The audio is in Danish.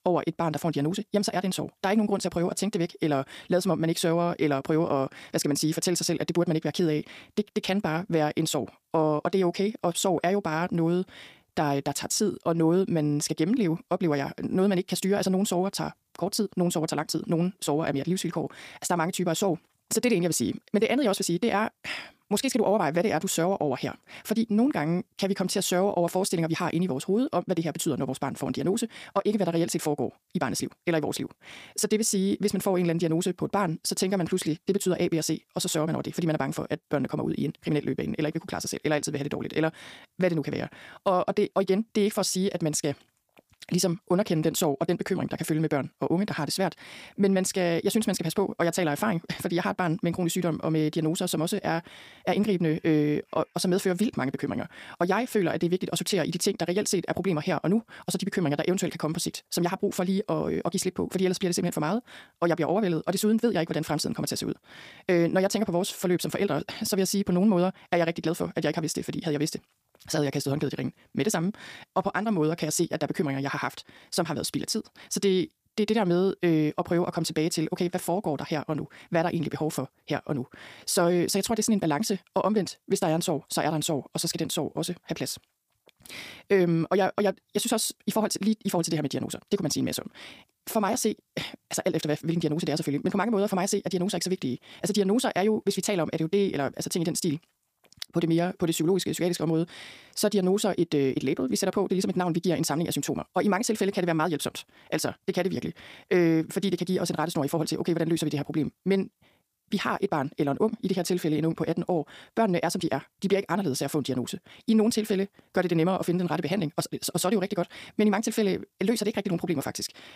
over et barn der får en diagnose, jamen så er det en sorg. Der er ikke nogen grund til at prøve at tænke det væk eller lade som om man ikke sørger eller prøve at hvad skal man sige, fortælle sig selv at det burde man ikke være ked af. det, det kan bare være en sorg. Og, og det er okay, og sorg er jo bare noget, der, der tager tid, og noget, man skal gennemleve, oplever jeg. Noget, man ikke kan styre. Altså, nogen sover tager kort tid, nogen sover tager lang tid, nogen sover er mere et livsvilkår. Altså, der er mange typer af sov. Så det er det ene, jeg vil sige. Men det andet, jeg også vil sige, det er, måske skal du overveje, hvad det er, du sørger over her. Fordi nogle gange kan vi komme til at sørge over forestillinger, vi har inde i vores hoved, om hvad det her betyder, når vores barn får en diagnose, og ikke hvad der reelt set foregår i barnets liv eller i vores liv. Så det vil sige, hvis man får en eller anden diagnose på et barn, så tænker man pludselig, det betyder A, B og C, og så sørger man over det, fordi man er bange for, at børnene kommer ud i en kriminel løbebane, eller ikke vil kunne klare sig selv, eller altid vil have det dårligt, eller hvad det nu kan være. Og, det, og igen, det er ikke for at sige, at man skal ligesom underkende den sorg og den bekymring, der kan følge med børn og unge, der har det svært. Men man skal jeg synes, man skal passe på, og jeg taler erfaring, fordi jeg har et barn med en kronisk sygdom og med diagnoser, som også er, er indgribende øh, og, og som medfører vildt mange bekymringer. Og jeg føler, at det er vigtigt at sortere i de ting, der reelt set er problemer her og nu, og så de bekymringer, der eventuelt kan komme på sigt, som jeg har brug for lige at, øh, at give slip på, fordi ellers bliver det simpelthen for meget, og jeg bliver overvældet, og desuden ved jeg ikke, hvordan fremtiden kommer til at se ud. Øh, når jeg tænker på vores forløb som forældre, så vil jeg sige, at på nogle måder er jeg rigtig glad for, at jeg ikke har vidst det, fordi havde jeg vidst det, så havde jeg kastet håndklædet i ringen med det samme. Og på andre måder kan jeg se, at der er bekymringer, jeg har haft, som har været spild af tid. Så det, det er det der med øh, at prøve at komme tilbage til, okay, hvad foregår der her og nu? Hvad er der egentlig behov for her og nu? Så øh, så jeg tror, at det er sådan en balance, og omvendt, hvis der er en sorg, så er der en sorg, og så skal den sorg også have plads. Øhm, og jeg, og jeg, jeg synes også, i forhold til, lige i forhold til det her med diagnoser. Det kunne man sige en masse om. For mig at se, altså alt efter hvad, hvilken diagnose det er selvfølgelig, men på mange måder for mig at se, at diagnoser ikke er så vigtige. Altså diagnoser er jo, hvis vi taler om at det jo eller altså ting i den stil, på det mere på det psykologiske, psykiatriske område, så er diagnoser et, et label, vi sætter på. Det er ligesom et navn, vi giver en samling af symptomer. Og i mange tilfælde kan det være meget hjælpsomt. Altså, det kan det virkelig. Øh, fordi det kan give os en rettesnor i forhold til, okay, hvordan løser vi det her problem? Men vi har et barn eller en ung, i det her tilfælde en ung på 18 år. Børnene er, som de er. De bliver ikke anderledes af at få en diagnose. I nogle tilfælde gør det det nemmere at finde den rette behandling, og så er det jo rigtig godt. Men i mange tilfælde løser det ikke rigtig nogen problemer faktisk.